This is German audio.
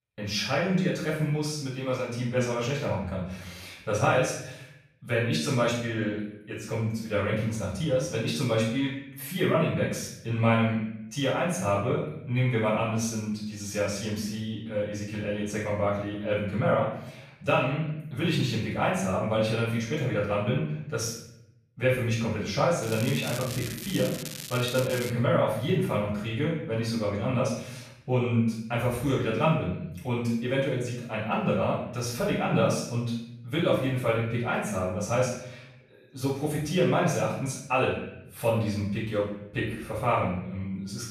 Entscheidung, die er treffen muss, mit dem er sein Team besser oder schlechter machen kann. Das heißt, wenn ich zum Beispiel, jetzt kommen wieder Rankings nach Tiers, wenn ich zum Beispiel vier Running Backs in meinem Tier 1 habe, nehmen wir mal an, es sind dieses Jahr CMC, äh, Ezekiel Elliott, Sekwam Barkley, Elvin Camara, dann will ich nicht den Pick 1 haben, weil ich ja dann viel später wieder dran bin, das wäre für mich komplette Scheiße, dann nehme ich einfach Pick 4, weil ich dann Elvin Camara auf jeden Fall noch kriege, wenn nicht sogar wen anders, und einfach früher wieder dran bin. Und eventuell sieht ein anderer das völlig anders und will auf jeden Fall den Pick 1 haben. Das heißt, so profitieren meines Erachtens alle von diesem Pickjob. Pick-Verfahren. Es ist,